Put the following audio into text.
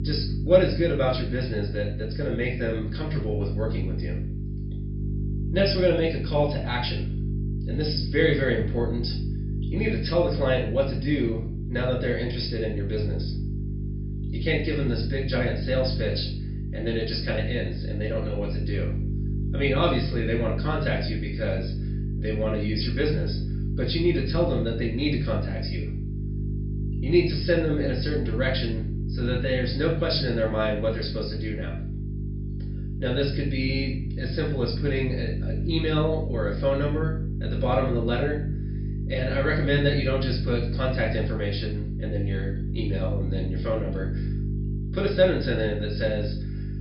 just what is good about your business that, that's going to make them comfortable with working with you. Next, we're going to make a call to action. And this is very, very important. You need to tell the client what to do now that they're interested in your business. You can't give them this big giant sales pitch and then it just kind of ends and they don't know what to do. I mean, obviously, they want to contact you because they want to use your business, but you need to tell them that they need to contact you. You need to send them in a certain direction. So, that there's no question in their mind what they're supposed to do now. Now, this could be as simple as putting a, an email or a phone number at the bottom of the letter. And I recommend that you don't just put contact information and then your email and then your phone number. Put a sentence in there that says,